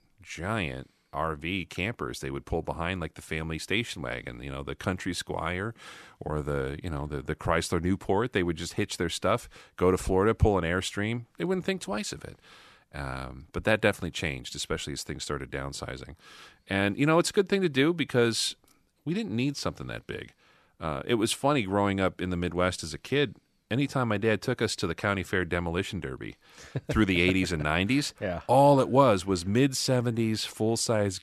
giant rv campers they would pull behind like the family station wagon you know the country squire or the you know the, the chrysler newport they would just hitch their stuff go to florida pull an airstream they wouldn't think twice of it um, but that definitely changed especially as things started downsizing and you know it's a good thing to do because we didn't need something that big uh, it was funny growing up in the midwest as a kid Anytime my dad took us to the county fair demolition derby through the 80s and 90s, yeah. all it was was mid 70s full size